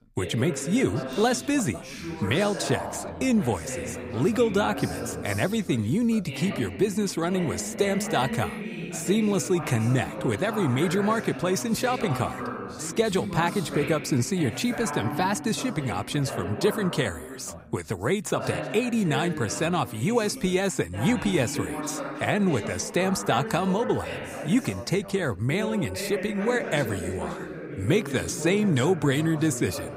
which makes you less busy Mail checks, invoices, legal documents, and everything you need to keep your business running with Stamps.com. Seamlessly connect with every major marketplace and shopping cart. Schedule package pickups and see your cheapest and fastest shipping options from different carriers. With rates up to 89% off USPS and UPS rates. And with the Stamps.com mobile app, you can take care of mailing and shipping wherever you are. Make the same no brainer decision